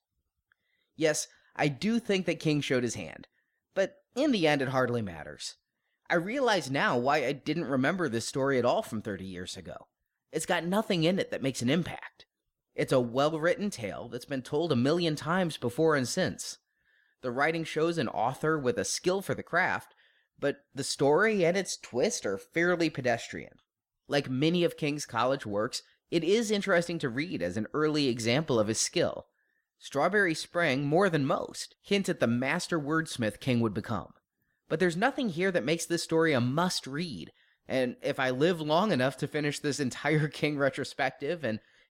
Yes, I do think that King showed his hand, but in the end it hardly matters. I realize now why I didn't remember this story at all from thirty years ago. It's got nothing in it that makes an impact. It's a well written tale that's been told a million times before and since. The writing shows an author with a skill for the craft, but the story and its twist are fairly pedestrian. Like many of King's college works, it is interesting to read as an early example of his skill. Strawberry Spring, more than most, hint at the master wordsmith King would become. But there's nothing here that makes this story a must read, and if I live long enough to finish this entire King retrospective and